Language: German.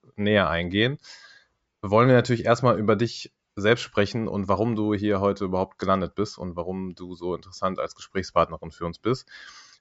näher eingehen, wollen wir natürlich erstmal über dich selbst sprechen und warum du hier heute überhaupt gelandet bist und warum du so interessant als Gesprächspartnerin für uns bist.